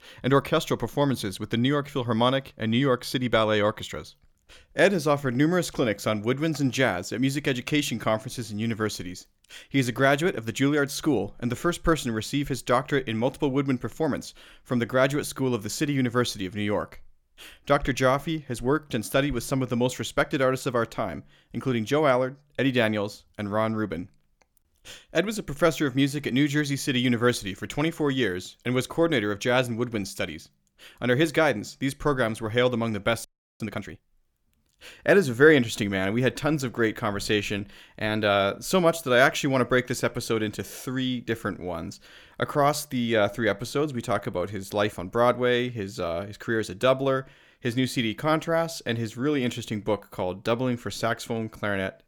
and orchestral performances with the New York Philharmonic and New York City Ballet Orchestras. Ed has offered numerous clinics on woodwinds and jazz at music education conferences and universities. He is a graduate of the Juilliard School and the first person to receive his doctorate in multiple woodwind performance from the Graduate School of the City University of New York dr. joffe has worked and studied with some of the most respected artists of our time, including joe allard, eddie daniels, and ron rubin. ed was a professor of music at new jersey city university for twenty four years and was coordinator of jazz and woodwind studies. under his guidance, these programs were hailed among the best in the country. Ed is a very interesting man. We had tons of great conversation, and uh, so much that I actually want to break this episode into three different ones. Across the uh, three episodes, we talk about his life on Broadway, his, uh, his career as a doubler, his new CD "Contrasts," and his really interesting book called "Doubling for Saxophone, Clarinet,